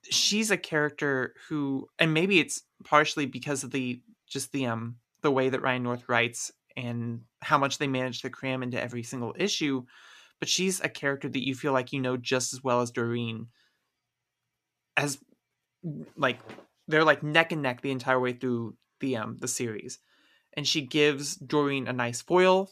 she's a character who and maybe it's partially because of the just the um the way that ryan north writes and how much they manage to cram into every single issue, but she's a character that you feel like you know just as well as Doreen. As like they're like neck and neck the entire way through the um, the series, and she gives Doreen a nice foil